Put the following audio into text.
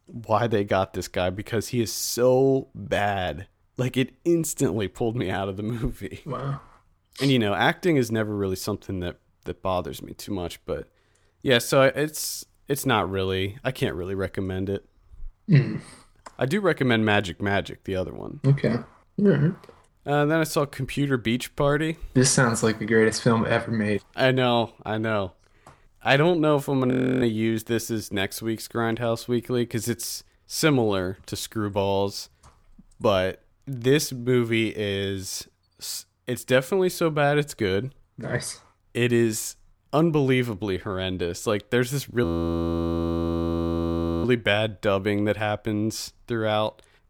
Why they got this guy? Because he is so bad. Like it instantly pulled me out of the movie. Wow. And you know, acting is never really something that that bothers me too much. But yeah, so it's it's not really. I can't really recommend it. Mm. I do recommend Magic Magic, the other one. Okay. Mm-hmm. Uh, and then I saw Computer Beach Party. This sounds like the greatest film ever made. I know. I know. I don't know if I'm going to use this as next week's Grindhouse Weekly because it's. Similar to Screwballs, but this movie is. It's definitely so bad, it's good. Nice. It is unbelievably horrendous. Like, there's this really bad dubbing that happens throughout,